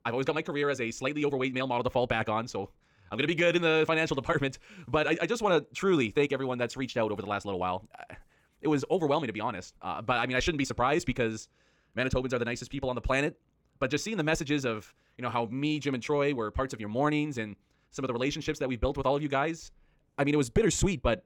I've always got my career as a slightly overweight male model to fall back on. So I'm going to be good in the financial department. But I, I just want to truly thank everyone that's reached out over the last little while. It was overwhelming, to be honest. Uh, but I mean, I shouldn't be surprised because Manitobans are the nicest people on the planet. But just seeing the messages of, you know, how me, Jim, and Troy were parts of your mornings and some of the relationships that we've built with all of you guys. I mean, it was bittersweet, but